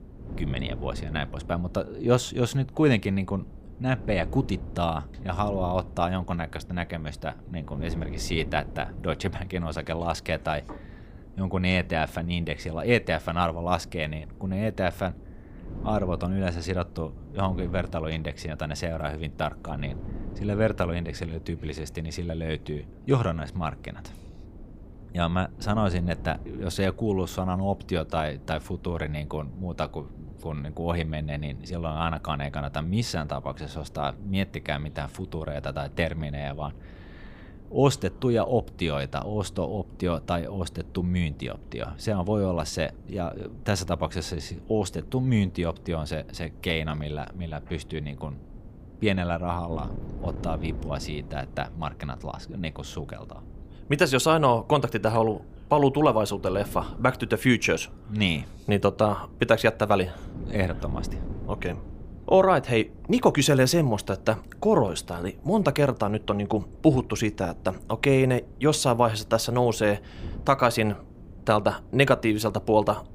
kymmeniä vuosia ja näin poispäin, mutta jos, jos nyt kuitenkin niin näppejä kutittaa ja haluaa ottaa jonkunnäköistä näkemystä niin kuin esimerkiksi siitä, että Deutsche Bankin osake laskee tai jonkun etf indeksillä ETFn arvo laskee, niin kun ne ETF- Arvot on yleensä sidottu johonkin vertailuindeksiin, jota ne seuraa hyvin tarkkaan, niin sillä vertailuindeksillä tyypillisesti, niin sillä löytyy johdannaismarkkinat. Ja mä sanoisin, että jos ei ole kuullut sanan optio tai, tai futuuri niin kuin muuta kuin, kun niin kuin ohi menee, niin silloin ainakaan ei kannata missään tapauksessa ostaa, miettikää mitään futureita tai terminejä vaan ostettuja optioita, osto-optio tai ostettu myyntioptio, se on voi olla se ja tässä tapauksessa siis ostettu myyntioptio on se, se keino, millä, millä pystyy niin kuin pienellä rahalla ottaa vipua siitä, että markkinat laske, niin kuin sukeltaa. Mitäs jos ainoa kontakti tähän on ollut tulevaisuuteen Leffa, Back to the Futures, niin, niin tota, pitääkö jättää väli. Ehdottomasti. Okei. Okay. Alright, hei, Niko kyselee semmoista, että koroista, eli monta kertaa nyt on niin kuin puhuttu sitä, että okei, ne jossain vaiheessa tässä nousee takaisin tältä negatiiviselta puolta